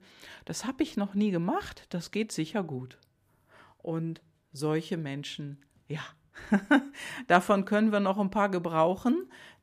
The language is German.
das habe ich noch nie gemacht, das geht sicher gut. Und solche Menschen, ja. Davon können wir noch ein paar gebrauchen,